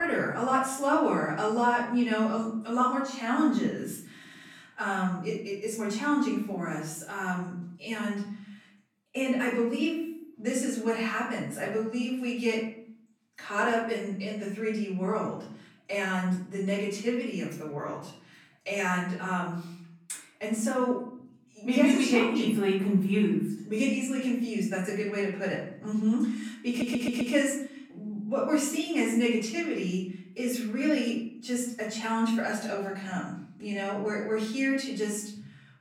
a lot slower a lot you know a, a lot more challenges um, it, it's more challenging for us um, and and i believe this is what happens i believe we get caught up in in the 3d world and the negativity of the world and um, and so maybe yes, we get easily confused we get easily confused that's a good way to put it mm-hmm. because what we're seeing as negativity is really just a challenge for us to overcome you know we're, we're here to just